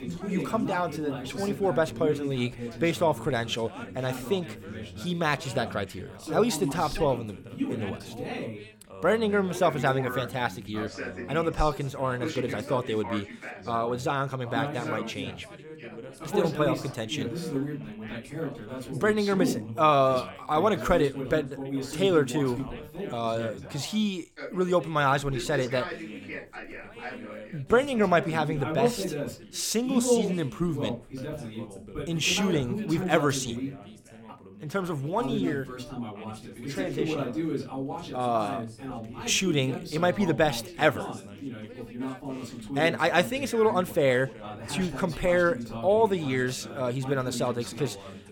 you come down to the twenty four best players in the league based off credential, and I think. He matches that criteria, at least the top twelve in the in the West. Brandon Ingram himself is having a fantastic year. I know the Pelicans aren't as good as I thought they would be, uh, with Zion coming back. That might change. Still in playoff contention. Brandon Ingram is. Uh, I want to credit Ben Taylor too, because uh, he really opened my eyes when he said it that Brandon Ingram might be having the best single season improvement in shooting we've ever seen. In terms of one year transition uh, shooting, it might be the best ever. And I, I think it's a little unfair to compare all the years uh, he's been on the Celtics because